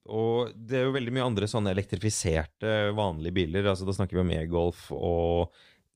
Uh, og det er jo veldig mye andre sånne elektrifiserte, vanlige biler. Altså Da snakker vi om E-Golf og